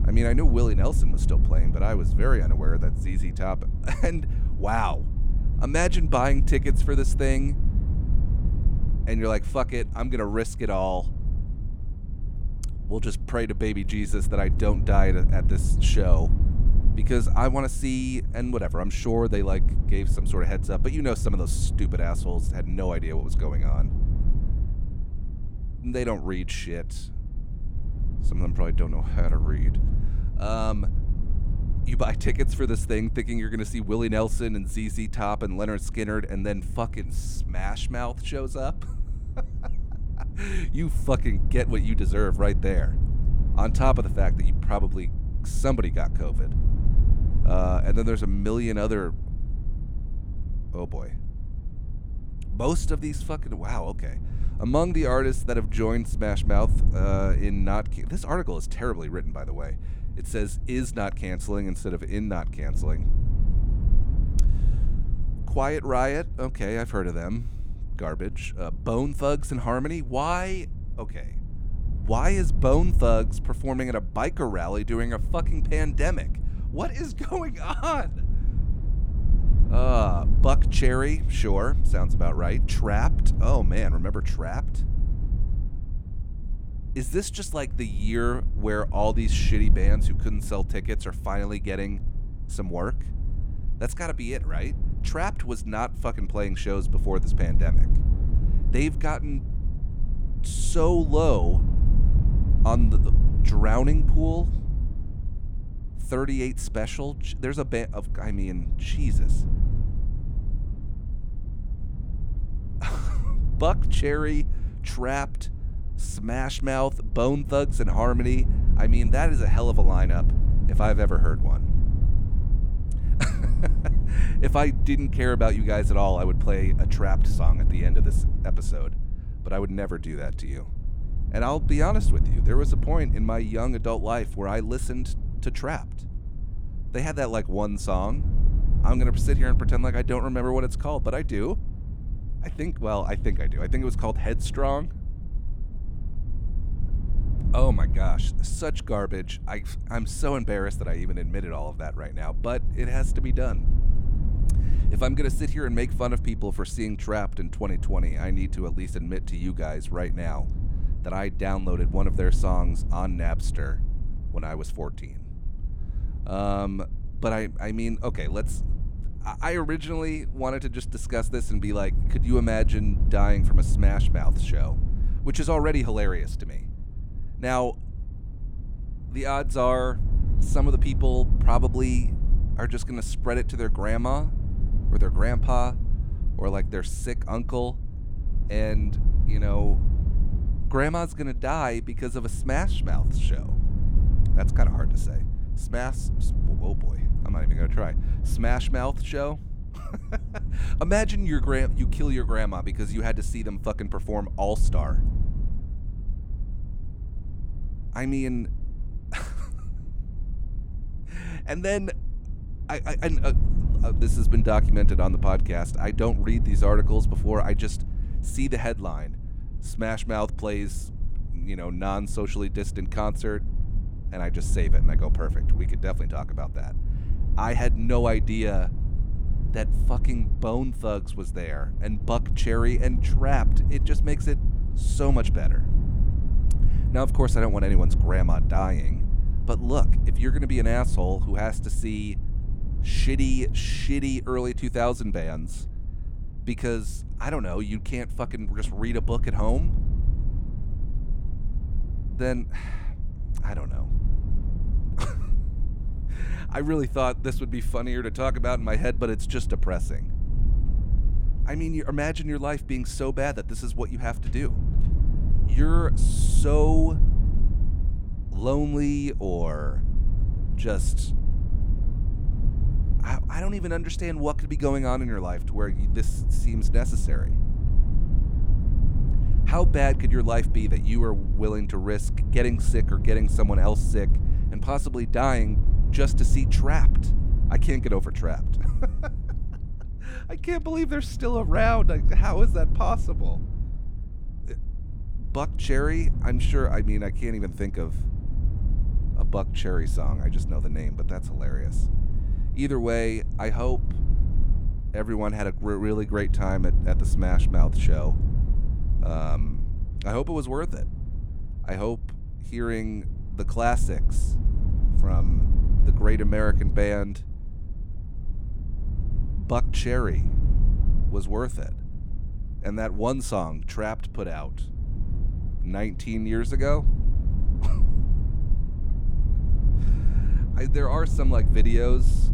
I mean I know Willie Nelson was still playing but I was very unaware of that ZZ Top and wow imagine buying tickets for this thing and you're like fuck it I'm going to risk it all we'll just pray to baby Jesus that I don't die to, at this show because I want to see and whatever I'm sure they like gave some sort of heads up but you know some of those stupid assholes had no idea what was going on they don't read shit some of them probably don't know how to read um, you buy tickets for this thing thinking you're going to see Willie Nelson and ZZ Top and Leonard Skinner and then fucking Smash Mouth shows up. you fucking get what you deserve right there. On top of the fact that you probably, somebody got COVID. Uh, and then there's a million other, oh boy. Most of these fucking, wow, okay. Among the artists that have joined Smash Mouth, uh, in not, this article is terribly written by the way it says is not canceling instead of in not canceling quiet riot okay i've heard of them garbage uh, bone thugs and harmony why okay why is bone thugs performing at a biker rally during a fucking pandemic what is going on uh buck cherry sure sounds about right trapped oh man remember trapped is this just like the year where all these shitty bands who couldn't sell tickets are finally getting some work? That's gotta be it, right? Trapped was not fucking playing shows before this pandemic. They've gotten so low on the Drowning Pool 38 special. There's a band of, I mean, Jesus. Buck, Cherry, Trapped smash mouth bone thugs and harmony i mean that is a hell of a lineup if i've ever heard one if i didn't care about you guys at all i would play a trapped song at the end of this episode but i would never do that to you and i'll be honest with you there was a point in my young adult life where i listened to trapped they had that like one song i'm gonna sit here and pretend like i don't remember what it's called but i do i think well i think i do i think it was called headstrong. Oh my gosh, such garbage. I, I'm so embarrassed that I even admitted all of that right now, but it has to be done. If I'm going to sit here and make fun of people for seeing Trapped in 2020, I need to at least admit to you guys right now that I downloaded one of their songs on Napster when I was 14. Um, but I, I mean, okay, let's. I originally wanted to just discuss this and be like, could you imagine dying from a Smash Mouth show, which is already hilarious to me. Now, the odds are some of the people probably are just going to spread it to their grandma or their grandpa or like their sick uncle. And, you know, grandma's going to die because of a smash mouth show. That's kind of hard to say. Smash, oh boy, I'm not even going to try. Smash mouth show. Imagine your gra- you kill your grandma because you had to see them fucking perform all star i mean and then i, I and uh, this has been documented on the podcast i don't read these articles before i just see the headline smash mouth plays you know non-socially distant concert and i just save it and i go perfect we could definitely talk about that i had no idea that fucking bone thugs was there and buck cherry and trapped it just makes it so much better now, of course, I don't want anyone's grandma dying, but look, if you're going to be an asshole who has to see shitty, shitty early 2000 bands because, I don't know, you can't fucking just read a book at home, then I don't know. I really thought this would be funnier to talk about in my head, but it's just depressing. I mean, imagine your life being so bad that this is what you have to do. You're so lonely, or just, I, I don't even understand what could be going on in your life to where you, this seems necessary. How bad could your life be that you are willing to risk getting sick or getting someone else sick and possibly dying just to see trapped? I can't get over trapped. I can't believe they're still around. Like, how is that possible? Buck Cherry, I'm sure. I mean, I can't even think of a Buck Cherry song. I just know the name, but that's hilarious. Either way, I hope everyone had a re- really great time at, at the Smash Mouth show. Um, I hope it was worth it. I hope hearing the classics from the great American band Buck Cherry was worth it. And that one song, Trapped, put out. 19 years ago, I there are some like videos,